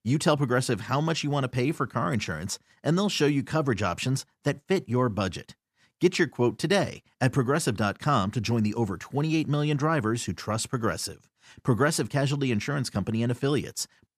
You tell Progressive how much you want to pay for car insurance, and they'll show you coverage options that fit your budget. Get your quote today at progressive.com to join the over 28 million drivers who trust Progressive. Progressive Casualty Insurance Company and Affiliates.